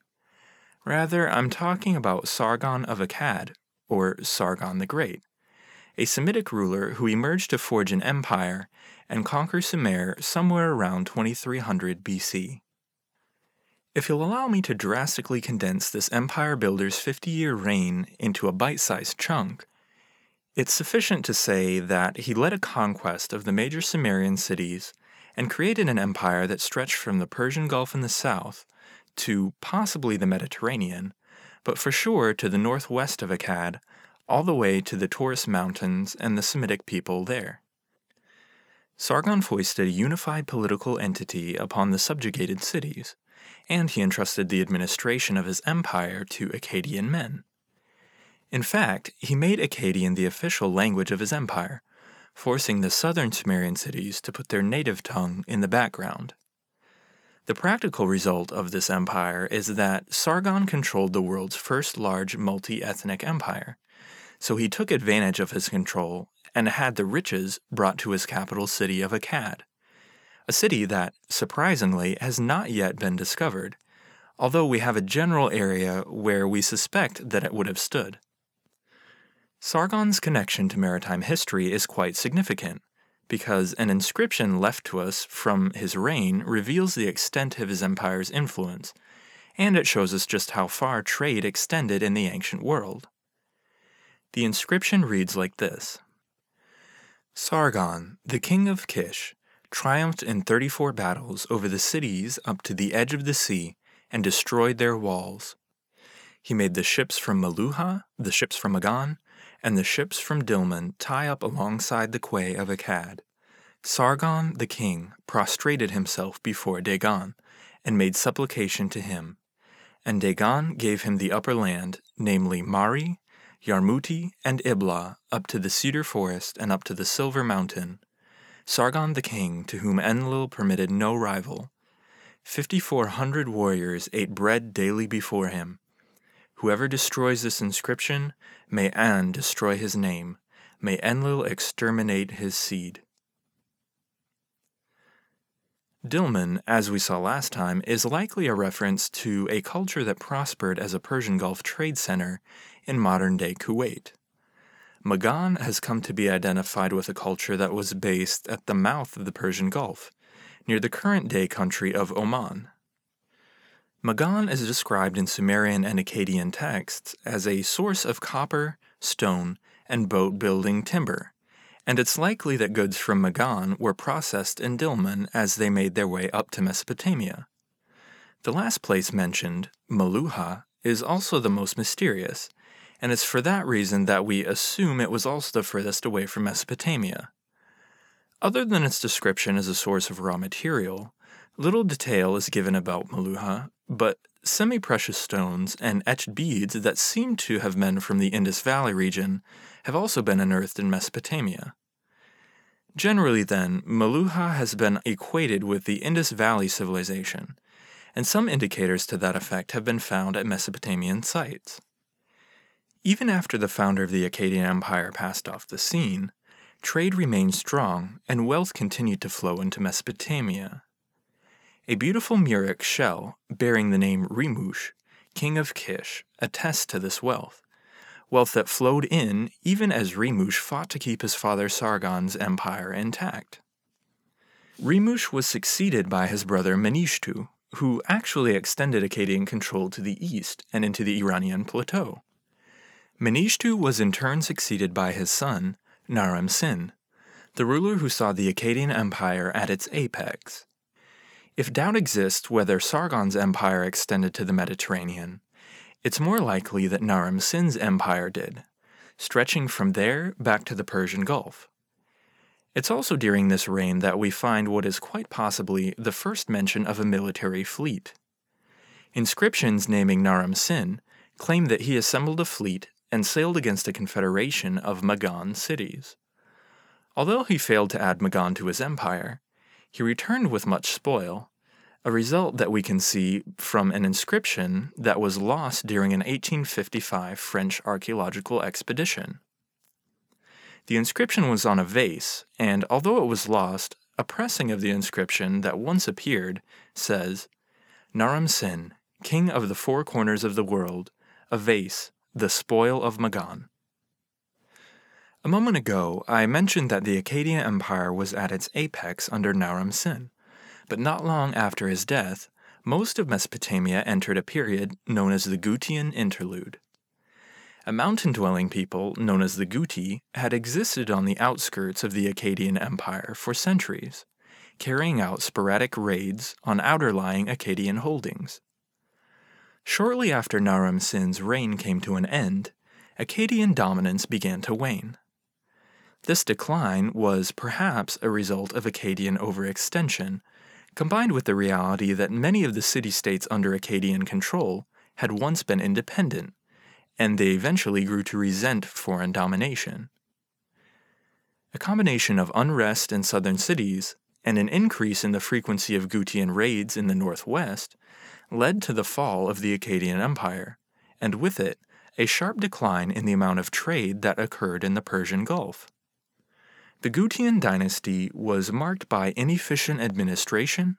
Rather, I'm talking about Sargon of Akkad. Or Sargon the Great, a Semitic ruler who emerged to forge an empire and conquer Sumer somewhere around 2300 BC. If you'll allow me to drastically condense this empire builder's 50 year reign into a bite sized chunk, it's sufficient to say that he led a conquest of the major Sumerian cities and created an empire that stretched from the Persian Gulf in the south to possibly the Mediterranean. But for sure to the northwest of Akkad, all the way to the Taurus Mountains and the Semitic people there. Sargon foisted a unified political entity upon the subjugated cities, and he entrusted the administration of his empire to Akkadian men. In fact, he made Akkadian the official language of his empire, forcing the southern Sumerian cities to put their native tongue in the background. The practical result of this empire is that Sargon controlled the world's first large multi-ethnic empire, so he took advantage of his control and had the riches brought to his capital city of Akkad, a city that, surprisingly, has not yet been discovered, although we have a general area where we suspect that it would have stood. Sargon's connection to maritime history is quite significant because an inscription left to us from his reign reveals the extent of his empire's influence and it shows us just how far trade extended in the ancient world the inscription reads like this sargon the king of kish triumphed in thirty four battles over the cities up to the edge of the sea and destroyed their walls he made the ships from maluha the ships from magan. And the ships from Dilmun tie up alongside the quay of Akkad. Sargon the king prostrated himself before Dagon and made supplication to him. And Dagon gave him the upper land, namely Mari, Yarmuti, and Ibla, up to the Cedar Forest and up to the Silver Mountain. Sargon the king, to whom Enlil permitted no rival, fifty four hundred warriors ate bread daily before him. Whoever destroys this inscription may An destroy his name, may Enlil exterminate his seed. Dilmun, as we saw last time, is likely a reference to a culture that prospered as a Persian Gulf trade center in modern-day Kuwait. Magan has come to be identified with a culture that was based at the mouth of the Persian Gulf, near the current-day country of Oman magan is described in sumerian and akkadian texts as a source of copper, stone, and boat building timber, and it's likely that goods from magan were processed in dilmun as they made their way up to mesopotamia. the last place mentioned, maluha, is also the most mysterious, and it's for that reason that we assume it was also the furthest away from mesopotamia. other than its description as a source of raw material, little detail is given about maluha but semi-precious stones and etched beads that seem to have been from the indus valley region have also been unearthed in mesopotamia generally then maluha has been equated with the indus valley civilization and some indicators to that effect have been found at mesopotamian sites. even after the founder of the akkadian empire passed off the scene trade remained strong and wealth continued to flow into mesopotamia. A beautiful Muric shell, bearing the name Rimush, king of Kish, attests to this wealth, wealth that flowed in even as Rimush fought to keep his father Sargon's empire intact. Rimush was succeeded by his brother Menishtu, who actually extended Akkadian control to the east and into the Iranian plateau. Menishtu was in turn succeeded by his son, Naram Sin, the ruler who saw the Akkadian Empire at its apex. If doubt exists whether Sargon's empire extended to the Mediterranean, it's more likely that Naram-Sin's empire did, stretching from there back to the Persian Gulf. It's also during this reign that we find what is quite possibly the first mention of a military fleet. Inscriptions naming Naram-Sin claim that he assembled a fleet and sailed against a confederation of Magan cities. Although he failed to add Magan to his empire, he returned with much spoil, a result that we can see from an inscription that was lost during an 1855 French archaeological expedition. The inscription was on a vase, and although it was lost, a pressing of the inscription that once appeared says Naram Sin, King of the Four Corners of the World, a vase, the spoil of Magan. A moment ago, I mentioned that the Akkadian Empire was at its apex under Naram-Sin, but not long after his death, most of Mesopotamia entered a period known as the Gutian Interlude. A mountain-dwelling people known as the Guti had existed on the outskirts of the Akkadian Empire for centuries, carrying out sporadic raids on outerlying Akkadian holdings. Shortly after Naram-Sin's reign came to an end, Akkadian dominance began to wane. This decline was perhaps a result of Akkadian overextension, combined with the reality that many of the city states under Akkadian control had once been independent, and they eventually grew to resent foreign domination. A combination of unrest in southern cities and an increase in the frequency of Gutian raids in the northwest led to the fall of the Akkadian Empire, and with it a sharp decline in the amount of trade that occurred in the Persian Gulf. The Gutian dynasty was marked by inefficient administration,